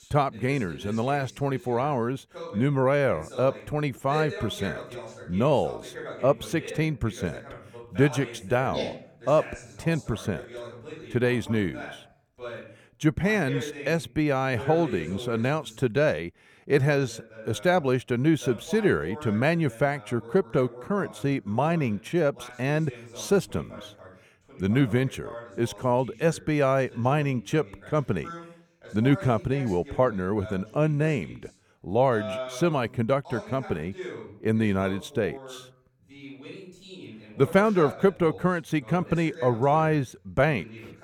Top gainers in the last 24 hours Numeraire up 25%. Nulls. Up 16%. Digix Dow up 10%. Today's news Japan's SBI Holdings announced today it has established a new subsidiary to manufacture cryptocurrency mining chips and systems. The new venture is called SBI Mining Chip Company. The new company will partner with an unnamed large semiconductor company in the United States. The founder of cryptocurrency company Arise Bank